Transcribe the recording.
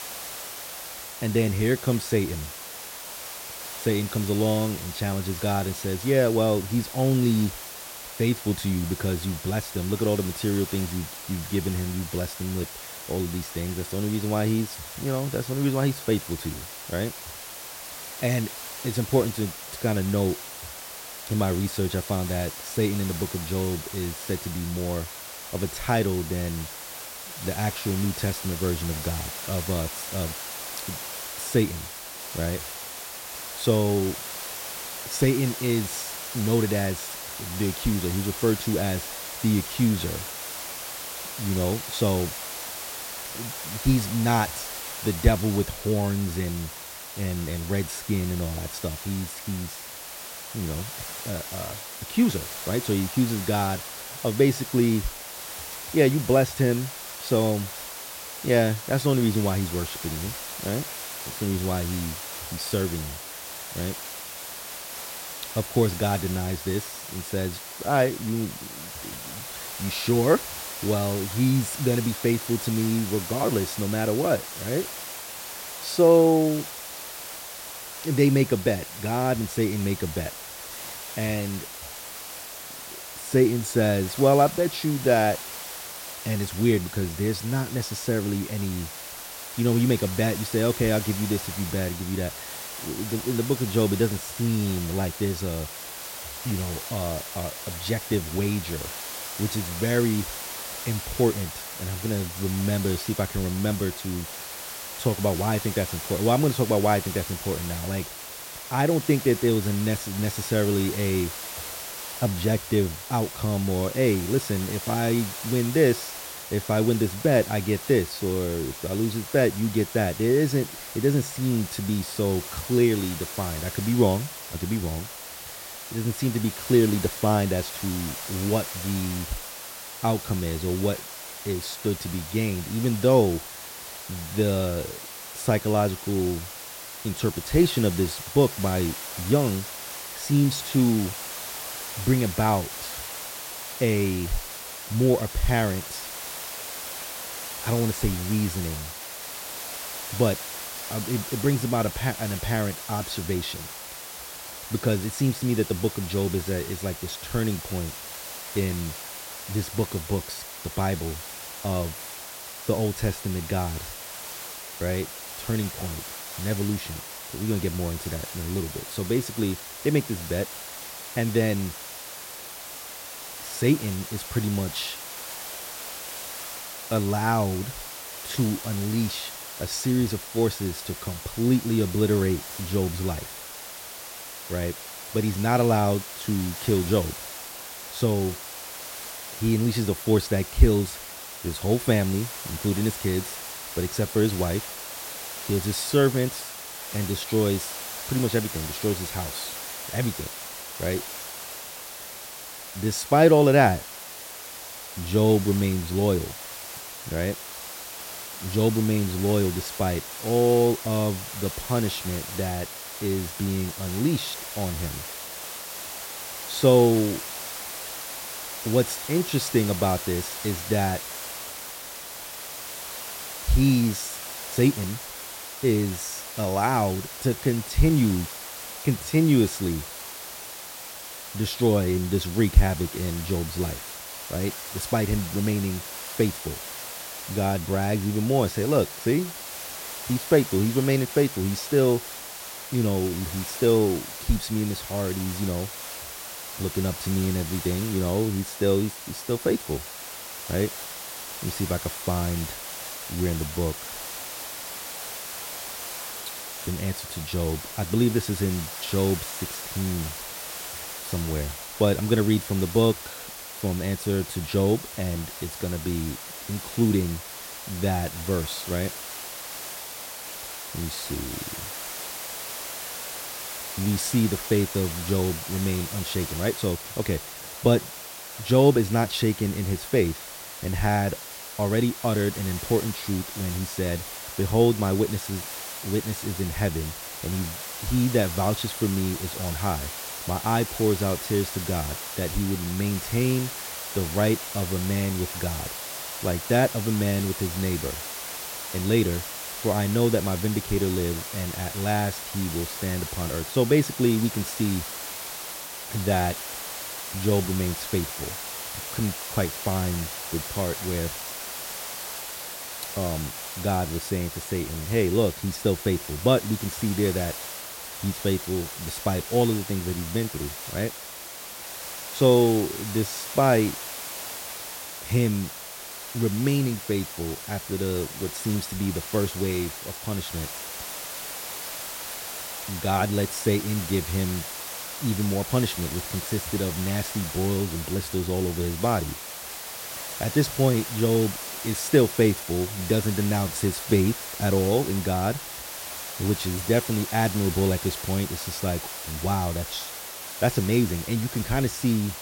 And then here comes Satan. Satan comes along and challenges God and says, Yeah, well, he's only faithful to you because you've blessed him. Look at all the material things you've you've given him. You've blessed him with all of these things. That's the only reason why he's, you know, that's the only reason why he's faithful to you, right? And it's important to to kind of note in my research, I found that Satan in the Book of Job is said to be more of a title than the actual New Testament version of God of uh, of Satan, right? So Satan is noted as the accuser. He's referred to as the accuser. You know, so he's not the devil with horns and and and red skin and all that stuff. He's he's you know, it's a, a accuser, right? So he accuses God of basically, yeah, you blessed him, so yeah, that's the only reason why he's worshiping you, right? That's the only reason why he he's serving you, right? Of course, God denies this and says, "I, right, you, you sure? Well, he's gonna be faithful to me regardless, no matter what, right? So they make a bet, God and Satan make a bet and Satan says, "Well, I bet you that." And it's weird because there's not necessarily any you know, when you make a bet, you say, "Okay, I'll give you this if you bet, I give you that." In the book of Job, it doesn't seem like there's a you know, a, a objective wager, which is very important. And I'm going to remember, see if I can remember to talk about why I think that's important. Well, I'm going to talk about why I think that's important now. Like I don't think that there was a necessarily a objective outcome or hey listen if I win this if I win this bet I get this or if I lose this bet you get that there isn't it doesn't seem to be so clearly defined I could be wrong I could be wrong it doesn't seem to be clearly defined as to what the outcome is or what is stood to be gained even though the psychological interpretation of this book by young seems to bring about a more apparent i don't want to say reasoning but it brings about an apparent observation because it seems to me that the book of job is, a, is like this turning point in this book of books the bible of the old testament god right turning point an evolution, but we're going to get more into that in a little bit. So basically, they make this bet, and then Satan is pretty much allowed to unleash a series of forces to completely obliterate Job's life, right? But he's not allowed to kill Job. So he unleashes a force that kills his whole family, including his kids, but except for his wife. Kills his servants and destroys pretty much everything, destroys his house, everything, right? Despite all of that, Job remains loyal, right? Job remains loyal despite all of the punishment that is being unleashed on him. So, what's interesting about this is that he's Satan is allowed to continue continuously destroy and just wreak havoc in job's life right despite him remaining faithful god brags even more say look see he's faithful he's remaining faithful he's still you know he still keeps me in his heart he's you know looking up to me and everything you know he's still he's, he's still faithful right let me see if i can find where in the book in answer to Job. I believe this is in Job 16 somewhere. But I'm going to read from the book, from answer to Job, and it's going to be including that verse, right? Let me see. We see the faith of Job remain unshaken, right? So, okay. But Job is not shaken in his faith and had already uttered an important truth when he said, Behold, my witnesses. Witness is in heaven, and he he that vouches for me is on high. My eye pours out tears to God that He would maintain the right of a man with God, like that of a man with his neighbor. And later, for I know that my vindicator lives, and at last He will stand upon earth. So basically, we can see that Job remains faithful. Couldn't quite find the part where um. God was saying to Satan, "Hey, look, he's still faithful. But we can see there that he's faithful despite all of the things that he's been through, right? So, despite him remaining faithful after the what seems to be the first wave of punishment, God let Satan give him even more punishment which consisted of nasty boils and blisters all over his body at this point Job is still faithful he doesn't denounce his faith at all in God which is definitely admirable at this point it's just like wow that's that's amazing and you can kind of see